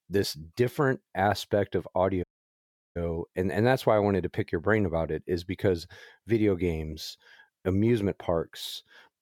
this different aspect of audio. And and that's why I wanted to pick your brain about it, is because video games, amusement parks,